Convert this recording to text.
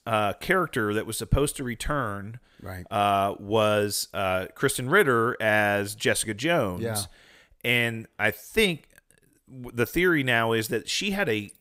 character that was supposed to return right. uh was uh Kristen Ritter as Jessica Jones yeah. and I think the theory now is that she had a